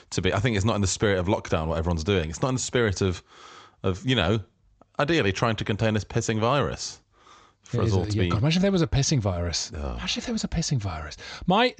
to be. I think it's not in the spirit of lockdown what everyone's doing. It's not in the spirit of, of you know, ideally trying to contain this pissing virus for it us all a, to yeah, be. God, imagine if there was a pissing virus. Uh, imagine if there was a pissing virus. My